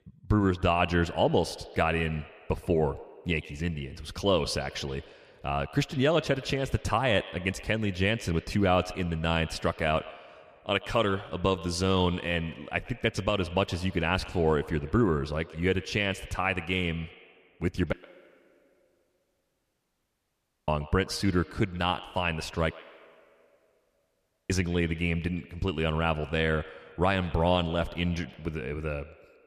Brewers Dodgers almost got in before Yankees Indians. It was close, actually. Uh, Christian Yelich had a chance to tie it against Kenley Jansen with two outs in the ninth, struck out on a cutter above the zone. And I think that's about as much as you can ask for if you're the Brewers. Like, you had a chance to tie the game with your best wrong. Brent Suter could not find the strike Amazingly, the game didn't completely unravel there. Ryan Braun left injured with an with